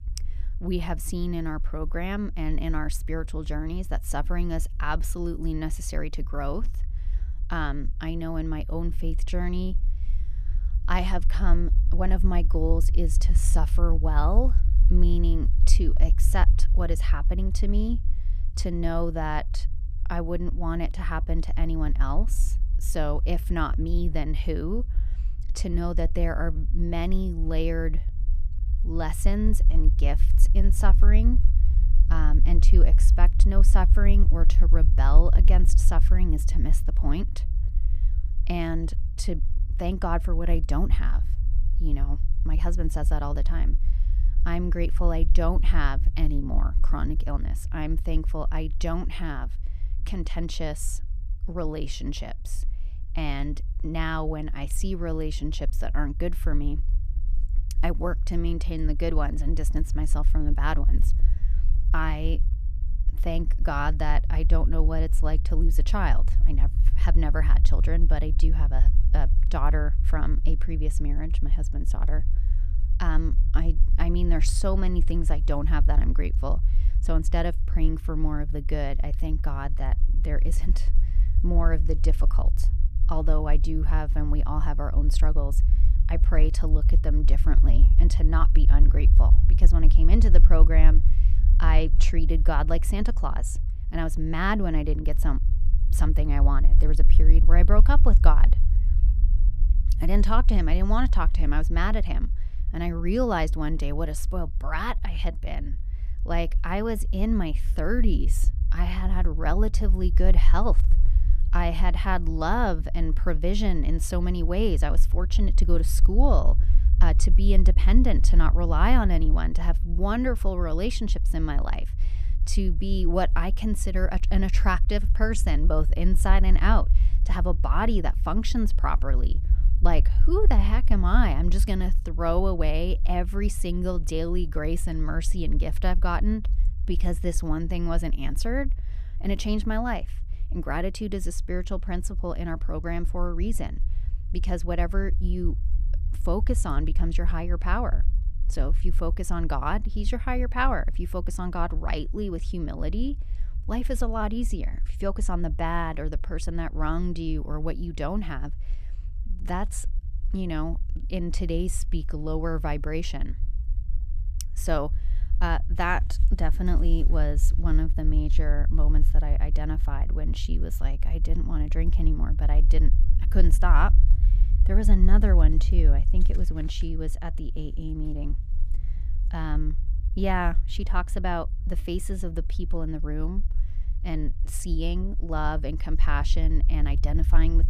We have seen in our program and in our spiritual journeys that suffering is absolutely necessary to growth. Um, I know in my own faith journey, I have come, one of my goals is to suffer well, meaning to accept what is happening to me, to know that. I wouldn't want it to happen to anyone else. So, if not me, then who? To know that there are many layered lessons and gifts in suffering, um, and to expect no suffering or to rebel against suffering is to miss the point. And to thank God for what I don't have. You know, my husband says that all the time. I'm grateful I don't have any more chronic illness. I'm thankful I don't have contentious relationships. And now when I see relationships that aren't good for me, I work to maintain the good ones and distance myself from the bad ones. I thank God that I don't know what it's like to lose a child. I never have never had children, but I do have a, a daughter from a previous marriage, my husband's daughter. Um, I I mean, there's so many things I don't have that I'm grateful. So instead of praying for more of the good, I thank God that there isn't more of the difficult. Although I do have, and we all have our own struggles, I pray to look at them differently and to not be ungrateful. Because when I came into the program, I treated God like Santa Claus, and I was mad when I didn't get some something I wanted. There was a period where I broke up with God. I didn't talk to him. I didn't want to talk to him. I was mad at him. And I realized one day what a spoiled brat I had been. Like, I was in my 30s. I had had relatively good health. I had had love and provision in so many ways. I was fortunate to go to school, uh, to be independent, to not rely on anyone, to have wonderful relationships in my life, to be what I consider a, an attractive person, both inside and out, to have a body that functions properly. Like, who the heck am I? I'm just gonna throw away every single daily grace and mercy and gift I've gotten because this one thing wasn't answered. And it changed my life. And gratitude is a spiritual principle in our program for a reason, because whatever you focus on becomes your higher power. So if you focus on God, He's your higher power. If you focus on God rightly with humility, life is a lot easier. If you focus on the bad or the person that wronged you or what you don't have, that's, you know, in today's speak, lower vibration. So, uh, that definitely was one of the major moments that I identified when she was like, I didn't want to drink anymore, but I didn't, I couldn't stop. There was another one too. I think it was when she was at the AA meeting. Um, yeah, she talks about the faces of the people in the room. And seeing love and compassion and identifying with